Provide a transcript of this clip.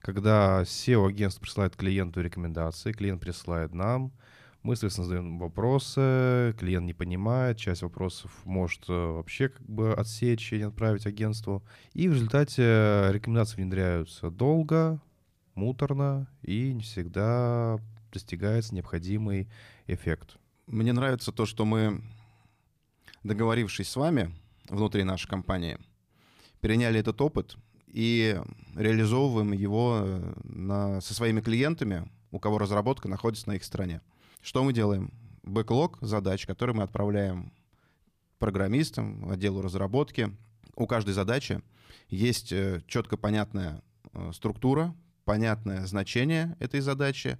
когда SEO-агентство присылает клиенту рекомендации, клиент присылает нам, мы, соответственно, задаем вопросы, клиент не понимает, часть вопросов может вообще как бы отсечь и не отправить агентству. И в результате рекомендации внедряются долго, муторно и не всегда достигается необходимый эффект. Мне нравится то, что мы, договорившись с вами внутри нашей компании, переняли этот опыт – и реализовываем его на, со своими клиентами, у кого разработка находится на их стране. Что мы делаем? Бэклог задач, которые мы отправляем программистам, отделу разработки. У каждой задачи есть четко понятная структура, понятное значение этой задачи,